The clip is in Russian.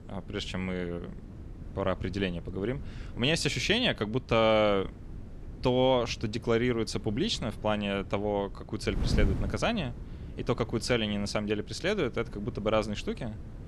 прежде чем мы про определение поговорим. У меня есть ощущение, как будто то, что декларируется публично в плане того, какую цель преследует наказание, и то, какую цель они на самом деле преследуют, это как будто бы разные штуки.